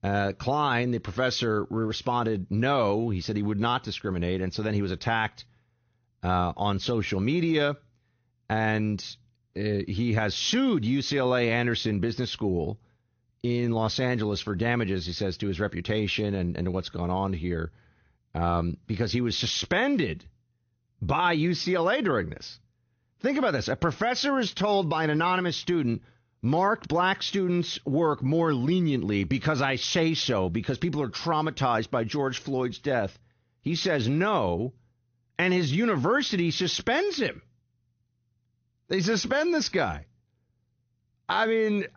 Uh, Klein, the professor, responded no. He said he would not discriminate. And so then he was attacked uh, on social media and uh, he has sued UCLA Anderson Business School in Los Angeles for damages, he says, to his reputation and, and what's gone on here um, because he was suspended by UCLA during this. Think about this a professor is told by an anonymous student, Mark black students work more leniently because I say so because people are traumatized by George Floyd's death. He says no, and his university suspends him. They suspend this guy. I mean,